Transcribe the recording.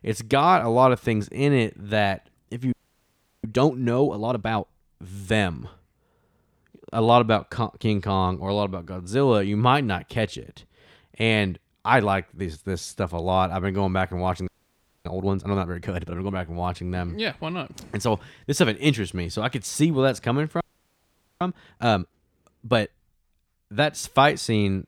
it's got a lot of things in it that if you don't know a lot about them a lot about king kong or a lot about godzilla you might not catch it and i like these, this stuff a lot i've been going back and watching the old ones i know they're not very good but i've been going back and watching them yeah why not and so this stuff interests me so i could see where that's coming from um, but that's fight scene